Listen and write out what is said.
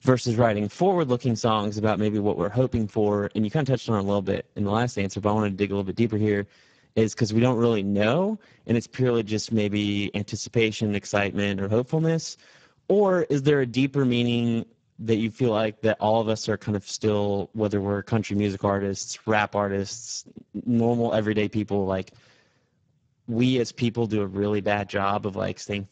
versus writing forward-looking songs about maybe what we're hoping for. And you kind of touched on it a little bit in the last answer, but I want to dig a little bit deeper here is because we don't really know, and it's purely just maybe anticipation, excitement, or hopefulness. Or is there a deeper meaning that you feel like that all of us are kind of still, whether we're country music artists, rap artists, normal everyday people like, we as people do a really bad job of like staying